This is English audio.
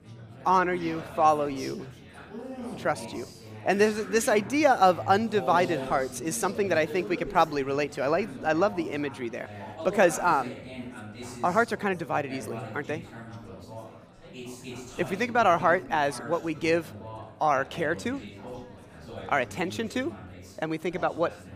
honor you, follow you. Trust you. And this idea of undivided hearts is something that I think we can probably relate to. I, like, I love the imagery there because um, our hearts are kind of divided easily, aren't they? If we think about our heart as what we give our care to, our attention to, and we think about what,